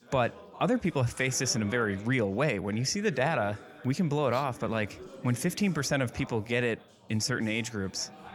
But other people have faced this in a very real way. When you see the data, we can blow it off. But like when fifteen percent of people get it. In certain age groups